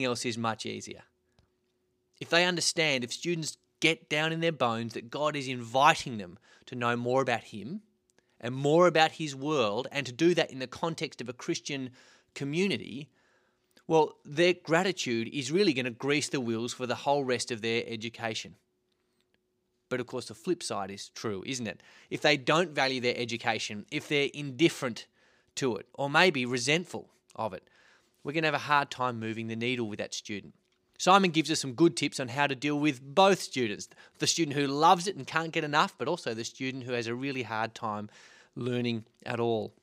else is much easier. If they understand, if students get down in their bones that God is inviting them to know more about him and more about his world and to do that in the context of a Christian community well their gratitude is really going to grease the wheels for the whole rest of their education but of course the flip side is true isn't it if they don't value their education if they're indifferent to it or maybe resentful of it we're going to have a hard time moving the needle with that student simon gives us some good tips on how to deal with both students the student who loves it and can't get enough but also the student who has a really hard time learning at all